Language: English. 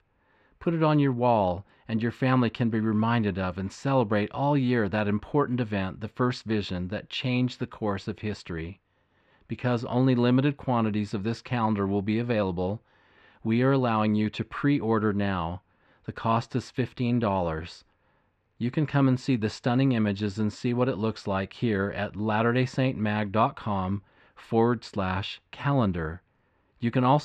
Put it on your wall, and your family can be reminded of and celebrate all year that important event, the First Vision, that changed the course of history. Because only limited quantities of this calendar will be available, we are allowing you to pre order now. The cost is $15. You can come and see the stunning images and see what it looks like here at LatterdaySaintMag.com forward slash calendar. You can